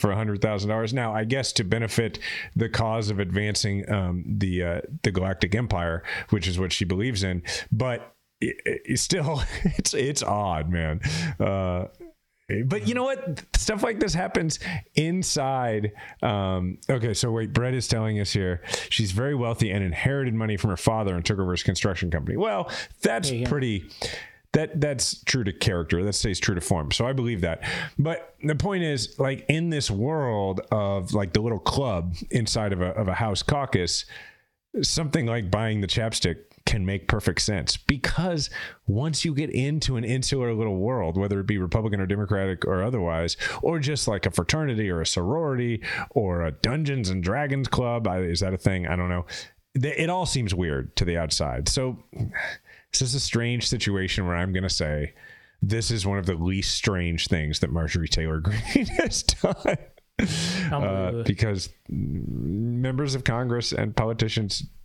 a hundred thousand dollars. Now, I guess to benefit the cause of advancing, um, the, uh, the galactic empire, which is what she believes in, but it, it, still, it's, it's odd, man. Uh, but you know what stuff like this happens inside um, okay so wait brett is telling us here she's very wealthy and inherited money from her father and took over his construction company well that's pretty that, that's true to character that stays true to form so i believe that but the point is like in this world of like the little club inside of a, of a house caucus something like buying the chapstick can make perfect sense because once you get into an insular little world, whether it be Republican or Democratic or otherwise, or just like a fraternity or a sorority or a Dungeons and Dragons club, I, is that a thing? I don't know. It all seems weird to the outside. So, this is a strange situation where I'm going to say this is one of the least strange things that Marjorie Taylor Greene has done. Uh, because members of Congress and politicians,